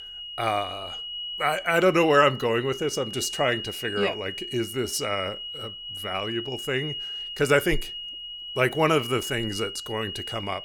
I I don't know where I'm going with this. I'm just trying to figure yeah. out like, is this a, a valuable thing? Because I think like one of the things that's going to come